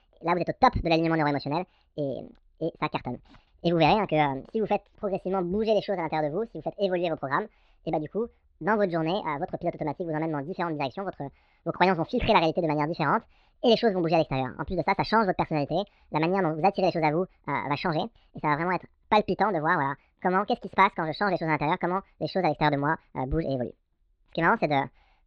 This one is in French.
Là, vous êtes au top de l'alignement neuro-émotionnel et, et ça cartonne. Et vous verrez hein, que euh, si vous faites progressivement bouger les choses à l'intérieur de vous, si vous faites évoluer vos programmes, et bien, du coup, dans votre journée, euh, votre pilote automatique vous emmène dans différentes directions. Votre, vos croyances vont filtrer la réalité de manière différente. Et les choses vont bouger à l'extérieur. En plus de ça, ça change votre personnalité. La manière dont vous attirez les choses à vous euh, va changer. Et ça va vraiment être palpitant de voir, voilà, comment, qu'est-ce qui se passe quand je change les choses à l'intérieur, comment les choses à l'extérieur de moi euh, bougent et évoluent. Ce qui est marrant, c'est de,